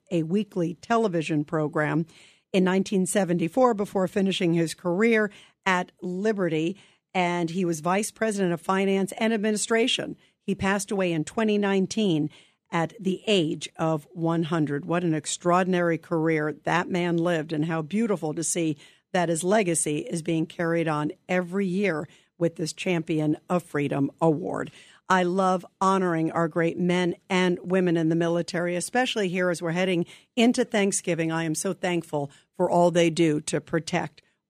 a weekly television program in 1974 before finishing his career at Liberty. And he was vice president of finance and administration. He passed away in 2019. At the age of 100. What an extraordinary career that man lived, and how beautiful to see that his legacy is being carried on every year with this Champion of Freedom Award. I love honoring our great men and women in the military, especially here as we're heading into Thanksgiving. I am so thankful for all they do to protect